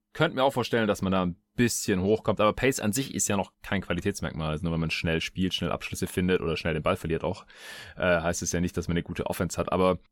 könnt mir auch vorstellen, dass man da ein bisschen hochkommt. Aber Pace an sich ist ja noch kein Qualitätsmerkmal. Also nur wenn man schnell spielt, schnell Abschlüsse findet oder schnell den Ball verliert, auch heißt es ja nicht, dass man eine gute Offense hat, aber